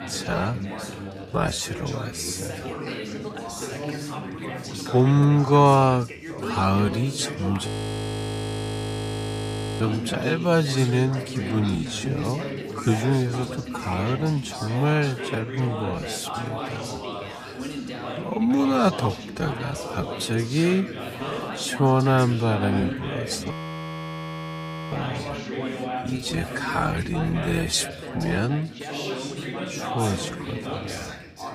마시러 왔어요. 봄과 가을이 점점 짧아지는 기분이죠. 그 중에서도 가을은 정말 짧은 것 같습니다. 너무나 덥다가 갑자기 시원한 바람이 불어서 이제 가을인데 싶으면. 추워지거든요